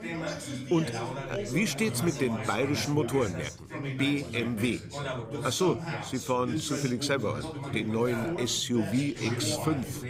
Und wie steht's mit den bayerischen Motorenwerken? BMW. Ach so, Sie fahren zufällig selber an, den neuen SUV X5.